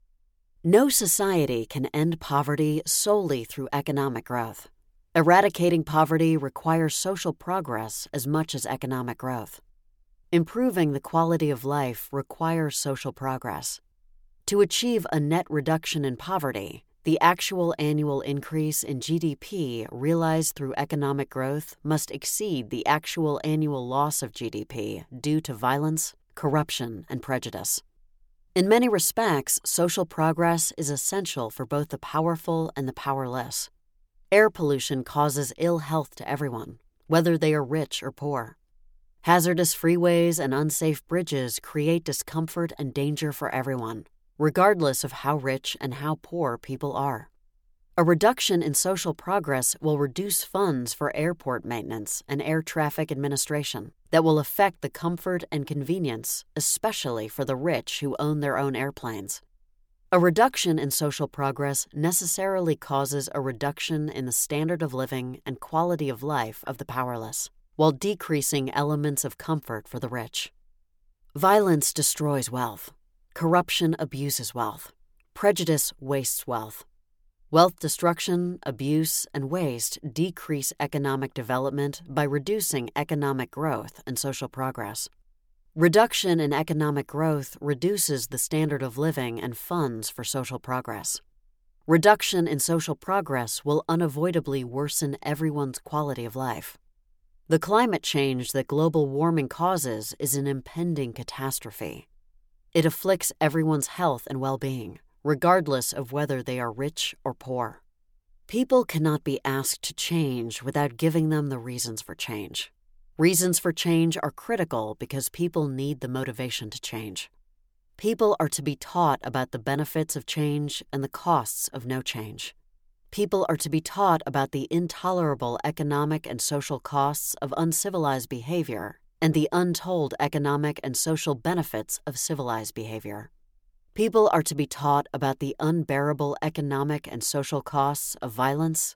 No society can end poverty solely through economic growth. Eradicating poverty requires social progress as much as economic growth. Improving the quality of life requires social progress. To achieve a net reduction in poverty, the actual annual increase in GDP realized through economic growth must exceed the actual annual loss of GDP due to violence, corruption, and prejudice. In many respects, social progress is essential for both the powerful and the powerless. Air pollution causes ill health to everyone, whether they are rich or poor. Hazardous freeways and unsafe bridges create discomfort and danger for everyone, regardless of how rich and how poor people are. A reduction in social progress will reduce funds for airport maintenance and air traffic administration that will affect the comfort and convenience, especially for the rich who own their own airplanes. A reduction in social progress necessarily causes a reduction in the standard of living and quality of life of the powerless. While decreasing elements of comfort for the rich. Violence destroys wealth. Corruption abuses wealth. Prejudice wastes wealth. Wealth destruction, abuse, and waste decrease economic development by reducing economic growth and social progress. Reduction in economic growth reduces the standard of living and funds for social progress. Reduction in social progress will unavoidably worsen everyone's quality of life. The climate change that global warming causes is an impending catastrophe. It afflicts everyone's health and well-being, regardless of whether they are rich or poor. People cannot be asked to change without giving them the reasons for change. Reasons for change are critical because people need the motivation to change. People are to be taught about the benefits of change and the costs of no change. People are to be taught about the intolerable economic and social costs of uncivilized behavior and the untold economic and social benefits of civilized behavior. People are to be taught about the unbearable economic and social costs of violence,